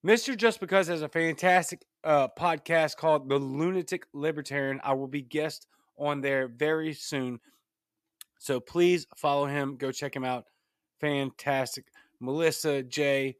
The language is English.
Mr. Just Because has a fantastic uh, podcast called The Lunatic Libertarian. I will be guest on there very soon. So please follow him. Go check him out. Fantastic. Melissa J.